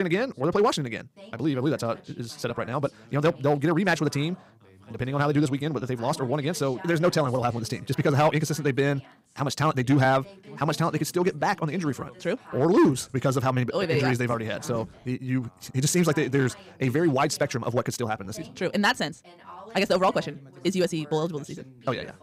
again or they'll play Washington again I believe I believe that's how it is set up right now but you know they'll they'll get a rematch with a team Depending on how they do this weekend, whether they've lost or won against. So there's no telling what will happen with this team just because of how inconsistent they've been, how much talent they do have, how much talent they could still get back on the injury front. True. Or lose because of how many oh, b- baby, injuries yeah. they've already had. So mm-hmm. you, it just seems like they, there's a very wide spectrum of what could still happen this season. True. In that sense, I guess the overall question is USC Bull eligible this season? Oh yeah,